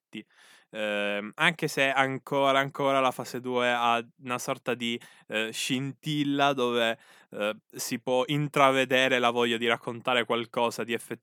Eh, anche se ancora, ancora la fase 2 ha una sorta di eh, scintilla dove eh, si può intravedere la voglia di raccontare qualcosa di